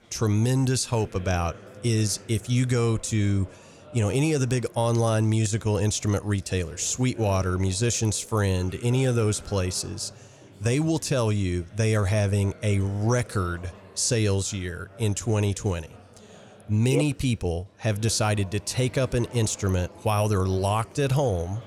tremendous hope about is if you go to you know any of the big online musical instrument retailers sweetwater musician's friend any of those places they will tell you they are having a record sales year in 2020 Many yep. people have decided to take up an instrument while they're locked at home,